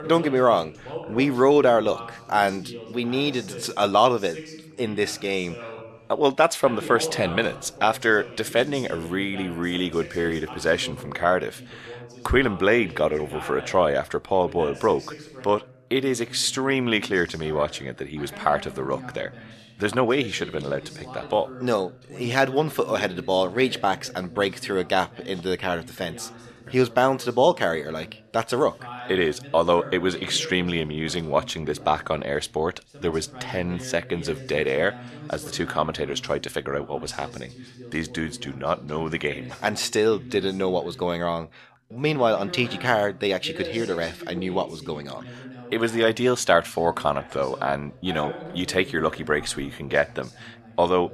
Don't get me wrong. We rode our luck, and we needed a lot of it in this game. Well, that's from the first 10 minutes. After defending a really, really good period of possession from Cardiff, Queelan Blade got it over for a try after Paul Boyle broke. But it is extremely clear to me watching it that he was part of the ruck there. There's no way he should have been allowed to pick that ball. No, he had one foot ahead of the ball, reach backs and break through a gap into the Cardiff defence. He was bound to the ball carrier. Like, that's a ruck. It is. Although it was extremely amusing watching this back on airsport. There was 10 seconds of dead air as the two commentators tried to figure out what was happening these dudes do not know the game and still didn't know what was going wrong. meanwhile on tg card they actually could hear the ref and knew what was going on it was the ideal start for connacht though and you know you take your lucky breaks where you can get them although